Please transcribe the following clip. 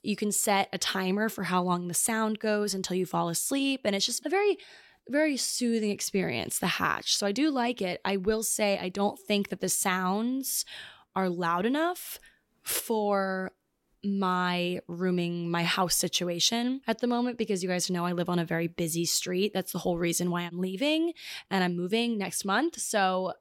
you can set a timer for how long the sound goes until you fall asleep. And it's just a very very soothing experience, the hatch. So, I do like it. I will say, I don't think that the sounds are loud enough for my rooming, my house situation at the moment, because you guys know I live on a very busy street. That's the whole reason why I'm leaving and I'm moving next month. So,